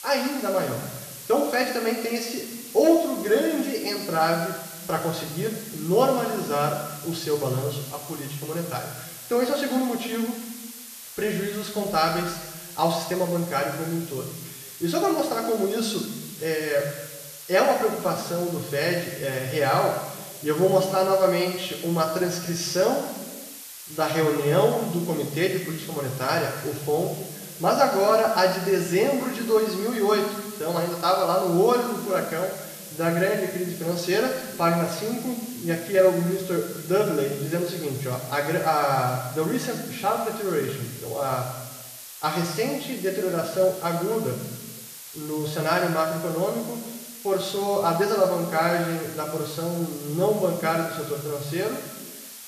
ainda maior. Então, o Fed também tem esse outro grande entrave para conseguir normalizar o seu balanço, a política monetária. Então, esse é o segundo motivo: prejuízos contábeis ao sistema bancário como um todo. E só para mostrar como isso é, é uma preocupação do Fed é, real, e eu vou mostrar novamente uma transcrição da reunião do Comitê de Política Monetária, o FONC, mas agora a de dezembro de 2008. Então, ainda estava lá no olho do furacão da grande crise financeira, página 5, e aqui era o Mr. Dudley dizendo o seguinte: ó, a, a the recent sharp deterioration, então, a, a recente deterioração aguda no cenário macroeconômico, forçou a desalavancagem da porção não bancária do setor financeiro,